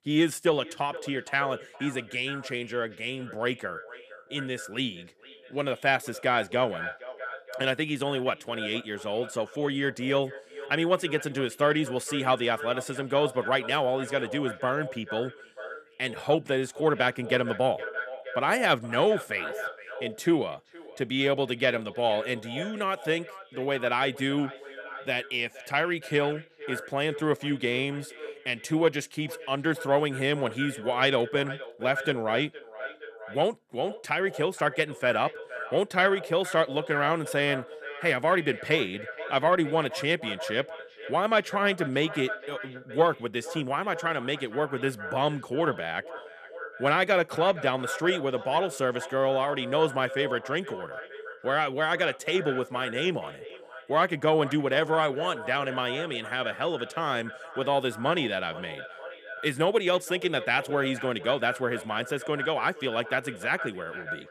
He is still a top tier talent. He's a game changer, a game breaker in this league, one of the fastest guys going. And I think he's only, what, 28 years old? So, four year deal. I mean, once he gets into his 30s, we'll see how the athleticism goes. But right now, all he's got to do is burn people and hope that his quarterback can get him the ball. But I have no faith in Tua to be able to get him the ball. And do you not think the way that I do that if Tyreek Hill. Is playing through a few games, and Tua just keeps underthrowing him when he's wide open, left and right. Won't won't Tyree kill start getting fed up? Won't Tyree kill start looking around and saying, "Hey, I've already been paid. I've already won a championship. Why am I trying to make it work with this team? Why am I trying to make it work with this bum quarterback? When I got a club down the street where the bottle service girl already knows my favorite drink order, where I, where I got a table with my name on it." Where I could go and do whatever I want down in Miami and have a hell of a time with all this money that I've made, is nobody else thinking that that's where he's going to go? That's where his mindset's going to go. I feel like that's exactly where it will be.